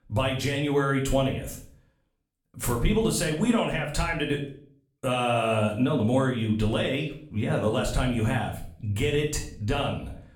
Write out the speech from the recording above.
by January 20th for people to say we don't have time to do uh, no, the more you delay, yeah, the less time you have. Get it done.